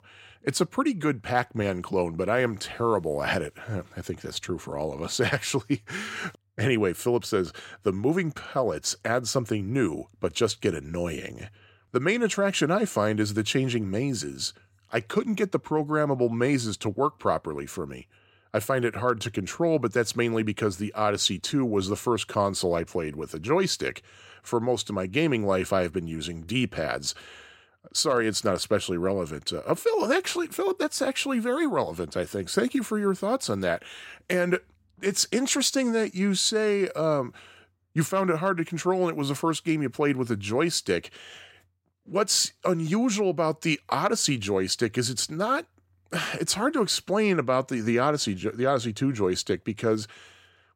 It's a pretty good Pac Man clone, but I am terrible at it. I think that's true for all of us, actually. anyway, Philip says the moving pellets add something new, but just get annoying. The main attraction I find is the changing mazes. I couldn't get the programmable mazes to work properly for me. I find it hard to control, but that's mainly because the Odyssey 2 was the first console I played with a joystick. For most of my gaming life, I have been using D-pads. Sorry, it's not especially relevant. Uh, Philip, actually, Philip, that's actually very relevant. I think. Thank you for your thoughts on that. And it's interesting that you say um, you found it hard to control, and it was the first game you played with a joystick. What's unusual about the Odyssey joystick is it's not. It's hard to explain about the the Odyssey the Odyssey two joystick because